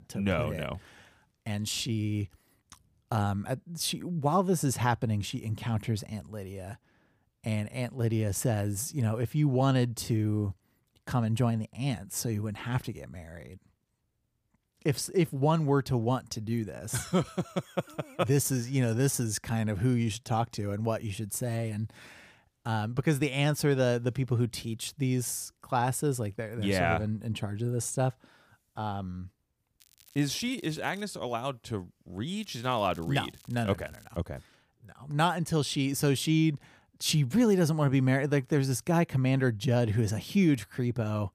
to know. No. And she, um, she, while this is happening, she encounters aunt Lydia and aunt Lydia says, you know, if you wanted to come and join the ants, so you wouldn't have to get married. If if one were to want to do this, this is you know this is kind of who you should talk to and what you should say and um, because the answer the the people who teach these classes like they're, they're yeah. sort of in, in charge of this stuff. Um, is she is Agnes allowed to read? She's not allowed to read. No no, okay. no, no, no, no, Okay, no, not until she. So she she really doesn't want to be married. Like there's this guy Commander Judd who is a huge creepo.